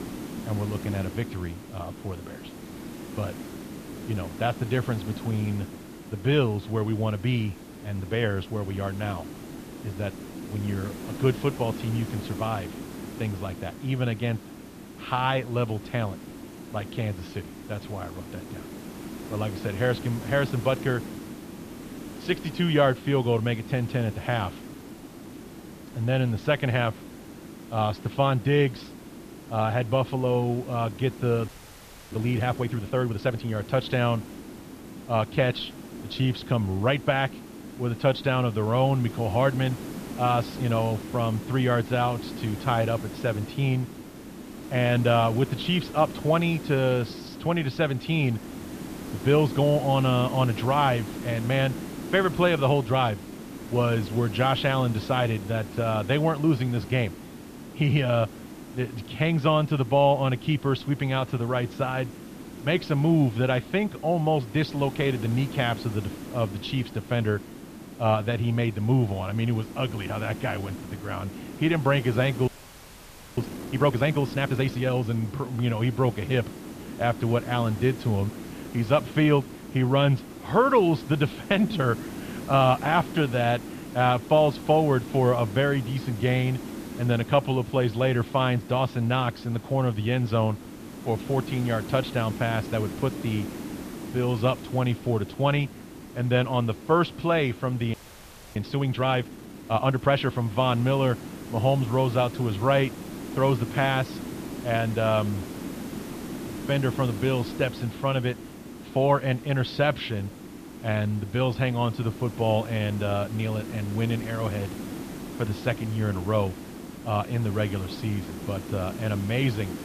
And we're looking at a victory uh, for the Bears. But, you know, that's the difference between the Bills where we want to be and the Bears where we are now is that when you're a good football team, you can survive. Things like that, even against high level talent like Kansas City. That's why I wrote that down. But like I said, Harrison, Harrison Butker, 62 yard field goal to make it 10 10 at the half. And then in the second half, uh, Stephon Diggs uh, had Buffalo uh, get the, the lead halfway through the third with a 17 yard touchdown uh, catch. The Chiefs come right back with a touchdown of their own. Nicole Hardman. Uh, you know, from three yards out to tie it up at seventeen, and uh, with the Chiefs up twenty to twenty to seventeen, the Bills go on a on a drive, and man, favorite play of the whole drive was where Josh Allen decided that uh, they weren't losing this game. He uh, hangs on to the ball on a keeper, sweeping out to the right side, makes a move that I think almost dislocated the kneecaps of the def- of the Chiefs defender. Uh, that he made the move on i mean it was ugly how that guy went to the ground he didn't break his ankles he broke his ankles snapped his acl's and you know he broke a hip after what allen did to him he's upfield he runs hurdles the defender uh, after that uh, falls forward for a very decent gain and then a couple of plays later finds dawson knox in the corner of the end zone for a 14 yard touchdown pass that would put the bills up 24 to 20 and then on the first play from the ensuing drive, uh, under pressure from Von Miller, Mahomes rolls out to his right, throws the pass, and um, defender from the Bills steps in front of it for an interception. And the Bills hang on to the football and uh, kneel it and win an arrowhead for the second year in a row uh, in the regular season. But uh, an amazing,